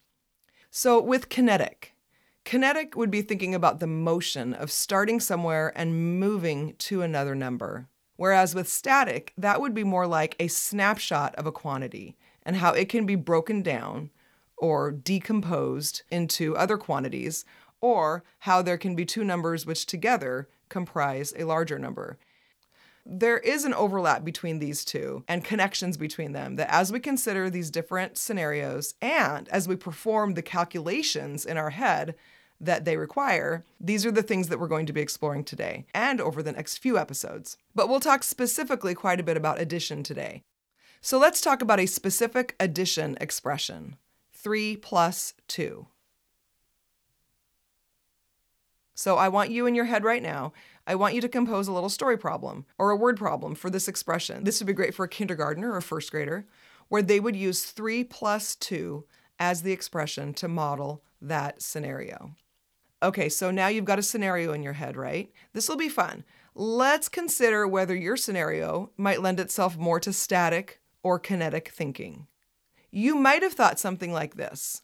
So, with kinetic, kinetic would be thinking about the motion of starting somewhere and moving to another number. Whereas with static, that would be more like a snapshot of a quantity and how it can be broken down or decomposed into other quantities, or how there can be two numbers which together comprise a larger number. There is an overlap between these two and connections between them that, as we consider these different scenarios and as we perform the calculations in our head, that they require, these are the things that we're going to be exploring today and over the next few episodes. But we'll talk specifically quite a bit about addition today. So let's talk about a specific addition expression 3 plus 2. So I want you in your head right now, I want you to compose a little story problem or a word problem for this expression. This would be great for a kindergartner or first grader where they would use 3 plus 2 as the expression to model that scenario. Okay, so now you've got a scenario in your head, right? This will be fun. Let's consider whether your scenario might lend itself more to static or kinetic thinking. You might have thought something like this